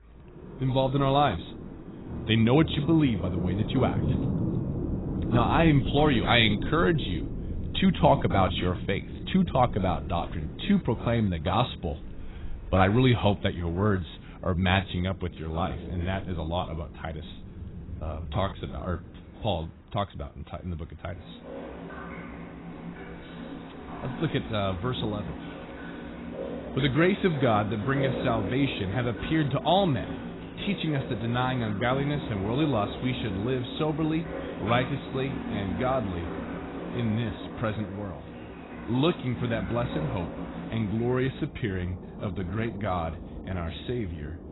involved in our lives. They know what you believe by the way that you act. Now, I implore you, I encourage you. To talk about your faith, to talk about doctrine, to proclaim the gospel, but I really hope that your words are matching up with your life, and that is a lot about Titus uh, talks about, or Paul talks about in, t- in the book of Titus. Let's look at uh, verse eleven. For the grace of God that bringeth salvation have appeared to all men, teaching us that denying ungodliness and worldly lusts, we should live soberly, righteously, and godly. In this present world, looking for that blessed hope and glorious appearing of the great God and our Savior